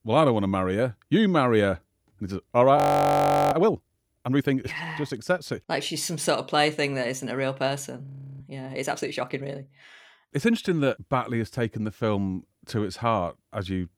Well, I don't want to marry her. You marry her. And he says, Alright, I will. And Ruthing yeah. just accepts it. Like she's some sort of plaything that isn't a real person. Yeah, it's absolutely shocking, really. It's interesting that Batley has taken the film to its heart, as you